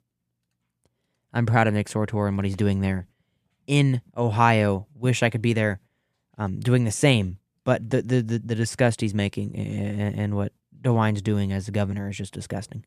I'm proud of Nick Sartor and what he's doing there in Ohio. Wish I could be there, um, doing the same. But the the the, the disgust he's making and, and what. DeWine's doing as the governor is just disgusting.